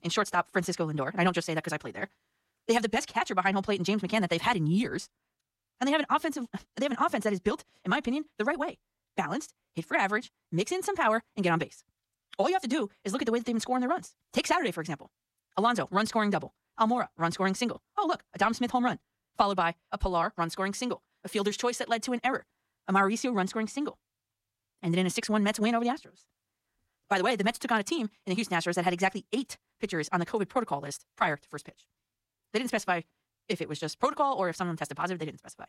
in shortstop Francisco Lindor, and I don't just say that because I played there. They have the best catcher behind home plate in James McCann that they've had in years, and they have an offensive. They have an offense that is built, in my opinion, the right way, balanced. Hit for average, mix in some power, and get on base. All you have to do is look at the way that they've been scoring their runs. Take Saturday, for example. Alonso run scoring double. Almora run scoring single. Oh look, a Dom Smith home run. Followed by a Polar run scoring single. A fielder's choice that led to an error. A Mauricio run scoring single. Ended in a six one Mets win over the Astros. By the way, the Mets took on a team in the Houston Astros that had exactly eight pitchers on the COVID protocol list prior to first pitch. They didn't specify if it was just protocol or if some of them tested positive. They didn't specify.